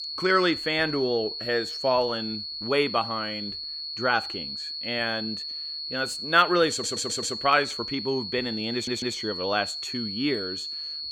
clearly fanduel has fallen way behind draftkings and you know it's not really a surprise for people who've been in the industry over the last two years